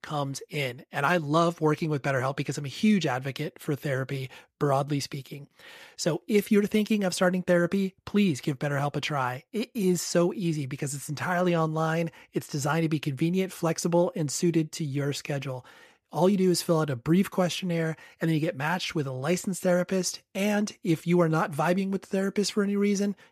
comes in. And I love working with BetterHelp because I'm a huge advocate for therapy, broadly speaking. So if you're thinking of starting therapy, please give BetterHelp a try. It is so easy because it's entirely online, it's designed to be convenient, flexible, and suited to your schedule all you do is fill out a brief questionnaire and then you get matched with a licensed therapist and if you are not vibing with the therapist for any reason